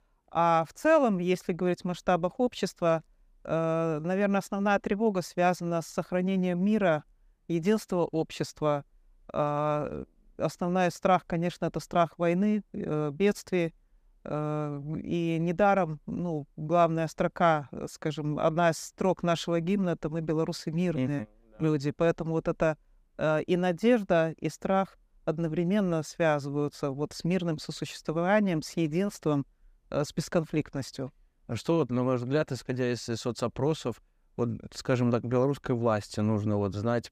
А в целом, если говорить о масштабах общества, э, наверное, основная тревога связана с сохранением мира, единства общества. Э, Основная страх, конечно, это страх войны, бедствий. И недаром ну, главная строка, скажем, одна из строк нашего гимна, это мы белорусы мирные mm-hmm. люди. Да. Поэтому вот это и надежда, и страх одновременно связываются вот с мирным сосуществованием, с единством, с бесконфликтностью. А что на ваш взгляд, исходя из соцопросов, вот, скажем так, белорусской власти нужно вот